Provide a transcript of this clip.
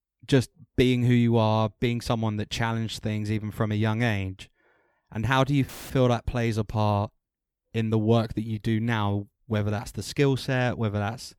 just being who you are being someone that challenged things even from a young age and how do you feel that plays a part in the work that you do now whether that's the skill set whether that's